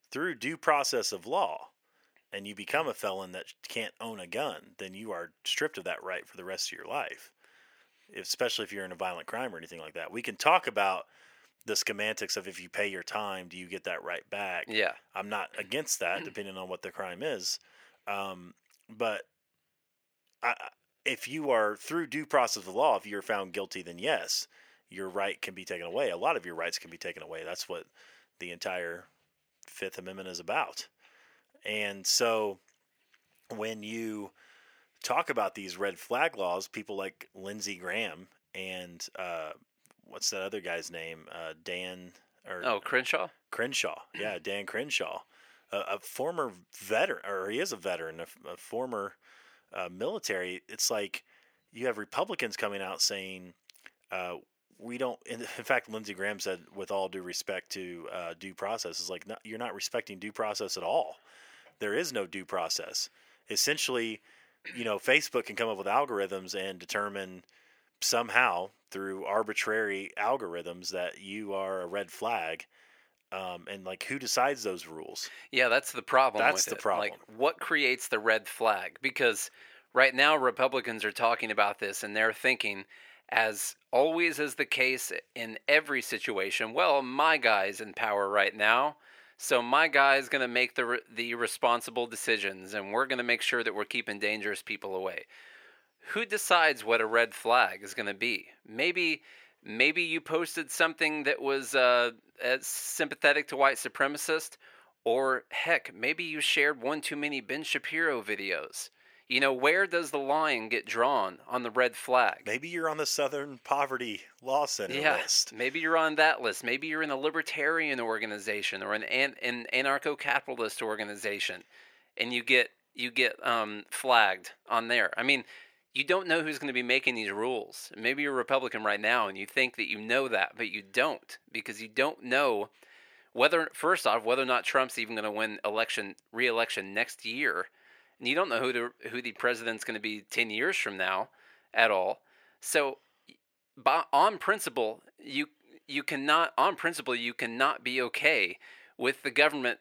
through due process of law, and you become a felon that can't own a gun, then you are stripped of that right for the rest of your life, especially if you're in a violent crime or anything like that. We can talk about the schematics of if you pay your time, do you get that right back? Yeah. I'm not against that, depending on what the crime is. Um, but I, if you are through due process of law, if you're found guilty, then yes, your right can be taken away. A lot of your rights can be taken away. That's what the entire. Fifth Amendment is about, and so when you talk about these red flag laws, people like Lindsey Graham and uh, what's that other guy's name, uh, Dan or oh Crenshaw, Crenshaw, yeah, Dan Crenshaw, a, a former veteran or he is a veteran, a, a former uh, military. It's like you have Republicans coming out saying. Uh, We don't. In in fact, Lindsey Graham said, with all due respect to uh, due process, is like you're not respecting due process at all. There is no due process. Essentially, you know, Facebook can come up with algorithms and determine somehow through arbitrary algorithms that you are a red flag. um, And like, who decides those rules? Yeah, that's the problem. That's the problem. What creates the red flag? Because right now, Republicans are talking about this and they're thinking. As always is the case in every situation, well, my guy's in power right now, so my guy's gonna make the, re- the responsible decisions and we're gonna make sure that we're keeping dangerous people away. Who decides what a red flag is gonna be? Maybe maybe you posted something that was uh, as sympathetic to white supremacists, or heck, maybe you shared one too many Ben Shapiro videos. You know, where does the line get drawn on the red flag? Maybe you're on the Southern Poverty Law Center yeah, list. Maybe you're on that list. Maybe you're in a libertarian organization or an, an anarcho-capitalist organization and you get you get um, flagged on there. I mean, you don't know who's gonna be making these rules. Maybe you're a Republican right now and you think that you know that, but you don't because you don't know whether first off, whether or not Trump's even gonna win election reelection next year. You don't know who, to, who the president's going to be 10 years from now at all. So by, on principle, you, you cannot, on principle, you cannot be OK with the government